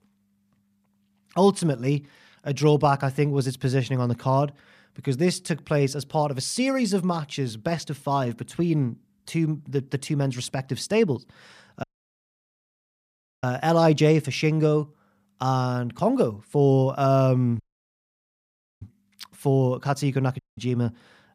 Ultimately, a drawback i think was its positioning on the card because this took place as part of a series of matches best of 5 between two the, the two men's respective stables uh, LIJ for Shingo and Kongo for um for Katsuhiko Nakajima